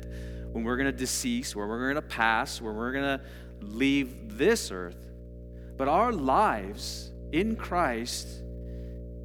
when we're going to decease, where we're going to pass, where we're going to leave this earth. But our lives in Christ